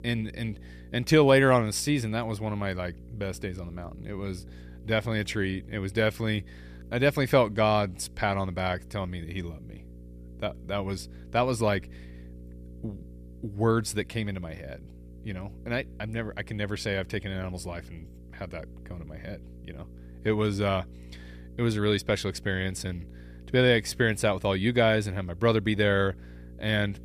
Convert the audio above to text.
and and until later on in the season that was one of my like best days on the mountain it was definitely a treat it was definitely i definitely felt god's pat on the back telling me that he loved me that that was that was like words that came into my head you know and i have never i can never say i've taken an animal's life and had that come into my head you know it was uh it was a really special experience and to be able to experience that with all you guys and have my brother be there and